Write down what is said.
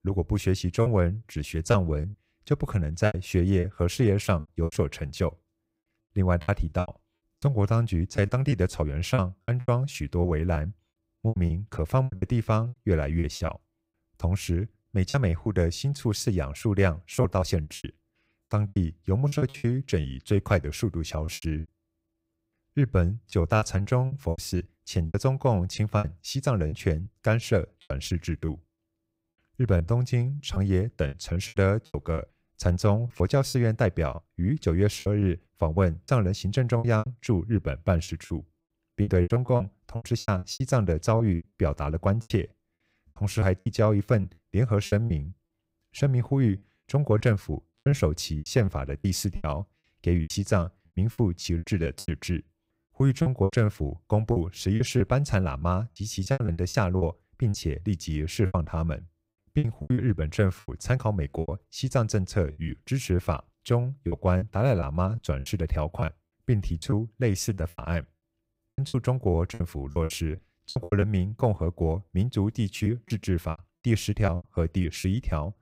如果不学习中文，只学藏文，就不可能在学业和事业上有所成就。另外，他提到，中国当局在当地的草原上安装许多围栏，牧民可放牧的地方越来越小。同时，每家每户的新畜饲养数量受到限制，当地游牧社区正以最快的速度消失。日本九大禅宗佛寺。谴责中共侵犯西藏人权、干涉转世制度。日本东京、长野等城市的九个禅宗佛教寺院代表于九月十二日访问藏人行政中央驻日本办事处，并对中共统治下西藏的遭遇表达了关切，同时还递交一份联合声明。声明呼吁中国政府遵守其宪法的第四条，给予西藏名副其实的自治。呼吁中国政府公布十一世班禅喇嘛及其家人的下落，并且立即释放他们，并呼吁日本政府参考美国《西藏政策与支持法》中有关达赖喇嘛转世的条款，并提出类似的法案，敦促中国政府落实《中国人民共和国民族地区自治法》第十条和第十一条